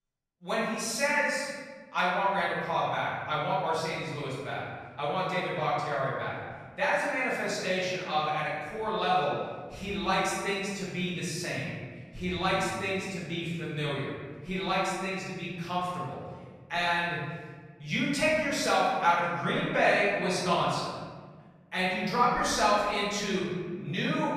when he says, I want Randall Cobb back, I want Mercedes Lewis back, I want David Bakhtiari back. That is a manifestation of, at a core level, he likes things to be the same. He likes mm. things to be familiar. He likes things to be comfortable. And you take yourself out of Green Bay, Wisconsin, and you drop yourself into New